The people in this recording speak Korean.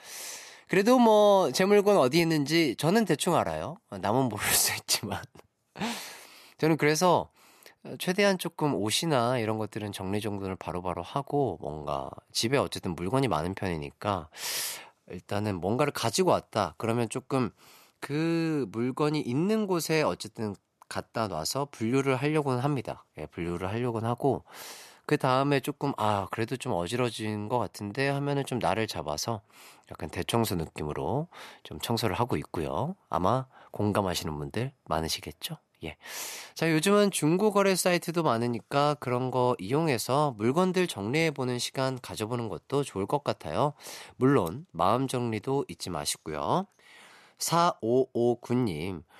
그래도 뭐제 물건 어디 있는지 저는 대충 알아요. 남은 모를 수 있지만 저는 그래서. 최대한 조금 옷이나 이런 것들은 정리정돈을 바로바로 바로 하고 뭔가 집에 어쨌든 물건이 많은 편이니까 일단은 뭔가를 가지고 왔다 그러면 조금 그 물건이 있는 곳에 어쨌든 갖다 놔서 분류를 하려고는 합니다. 예, 분류를 하려고는 하고 그 다음에 조금 아, 그래도 좀 어지러진 것 같은데 하면은 좀 나를 잡아서 약간 대청소 느낌으로 좀 청소를 하고 있고요. 아마 공감하시는 분들 많으시겠죠? 예. 자, 요즘은 중고 거래 사이트도 많으니까 그런 거 이용해서 물건들 정리해 보는 시간 가져보는 것도 좋을 것 같아요. 물론 마음 정리도 잊지 마시고요. 455 군님.